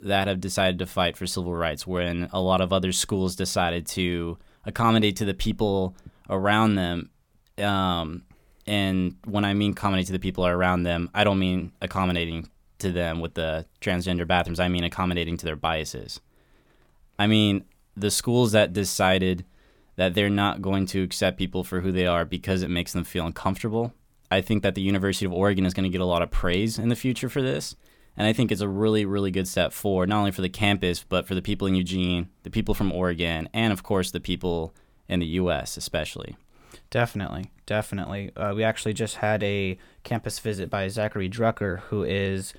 that have decided to fight for civil rights, when a lot of other schools decided to accommodate to the people around them. Um, and when I mean accommodating to the people around them, I don't mean accommodating to them with the transgender bathrooms. I mean accommodating to their biases. I mean, the schools that decided that they're not going to accept people for who they are because it makes them feel uncomfortable. I think that the University of Oregon is going to get a lot of praise in the future for this. And I think it's a really, really good step forward, not only for the campus, but for the people in Eugene, the people from Oregon, and of course, the people in the US especially definitely definitely uh, we actually just had a campus visit by zachary drucker who is